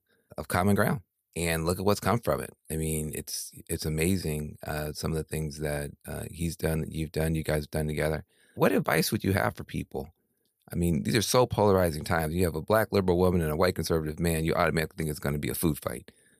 of common ground and look at what's come from it I mean it's it's amazing uh some of the things that uh, he's done that you've done you guys have done together what advice would you have for people I mean these are so polarizing times you have a black liberal woman and a white conservative man you automatically think it's going to be a food fight I